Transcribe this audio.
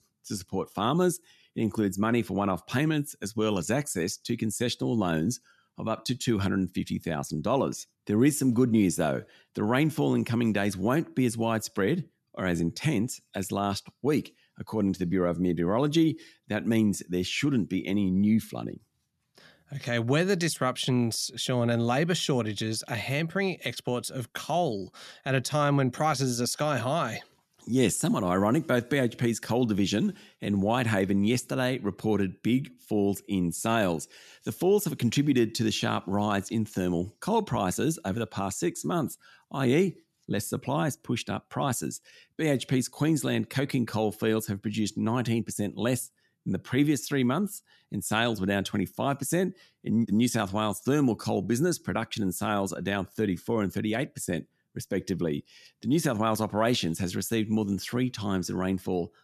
To support farmers, it includes money for one off payments as well as access to concessional loans of up to $250,000. There is some good news though. The rainfall in coming days won't be as widespread or as intense as last week, according to the Bureau of Meteorology. That means there shouldn't be any new flooding. Okay, weather disruptions, Sean, and labour shortages are hampering exports of coal at a time when prices are sky high. Yes, somewhat ironic, both BHP's coal division and Whitehaven yesterday reported big falls in sales. The falls have contributed to the sharp rise in thermal coal prices over the past 6 months. IE, less supplies pushed up prices. BHP's Queensland coking coal fields have produced 19% less in the previous 3 months, and sales were down 25%. In the New South Wales thermal coal business, production and sales are down 34 and 38%. Respectively. The New South Wales operations has received more than three times the rainfall